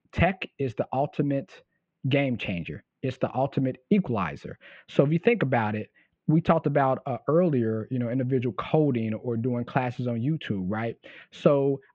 Tech is the ultimate game changer. It's the ultimate equalizer. So if you think about it. We talked about uh, earlier, you know, individual coding or doing classes on YouTube, right? So